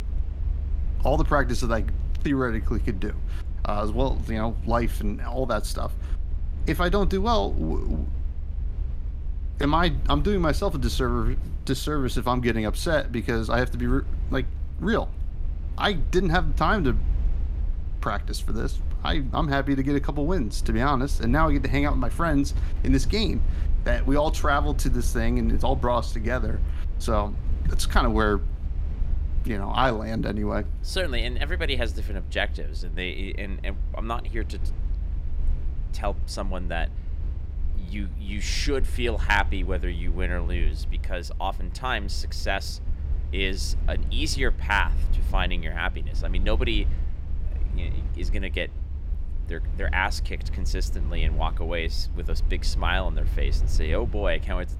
All the practice that I theoretically could do, uh, as well. As, you know, life and all that stuff. If I don't do well. W- Am I? I'm doing myself a disservice. Disservice if I'm getting upset because I have to be re- like real. I didn't have the time to practice for this. I, I'm happy to get a couple wins, to be honest. And now I get to hang out with my friends in this game that we all travel to. This thing and it's all brought us together. So that's kind of where you know I land, anyway. Certainly, and everybody has different objectives, and they and and I'm not here to tell someone that. You you should feel happy whether you win or lose because oftentimes success is an easier path to finding your happiness. I mean, nobody you know, is going to get their their ass kicked consistently and walk away with a big smile on their face and say, "Oh boy, I can't wait to."